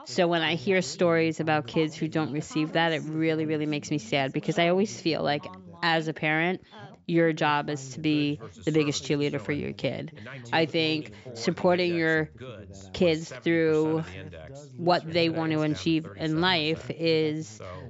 So when I hear stories about kids who don't receive that, it really, really makes me sad because I always feel like as a parent, your job is to be the biggest cheerleader for your kid. I think supporting your kids through what they want to achieve in life is